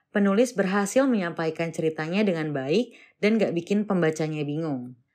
penulis berhasil menyampaikan ceritanya dengan baik dan gak bikin pembacanya bingung.